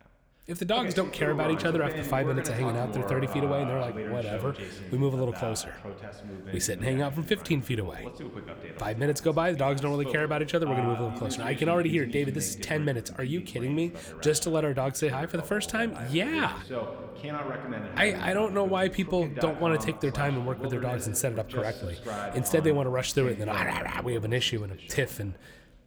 If the dogs don't care about each other after five minutes of hanging out, they're 30 feet away and they're like, whatever, we move a little closer. We sit and hang out from 15 feet away. Five minutes go by, the dogs don't really care about each other, we're gonna move a little closer. I can already hear, David, this is 10 minutes. Are you kidding me? Just to let our dog say hi for the first time? Yeah. I, I don't know why people don't wanna take their time and work with their dogs and set it up correctly. Instead, they wanna rush through it and then ah, rah, rah, we have an issue and a tiff and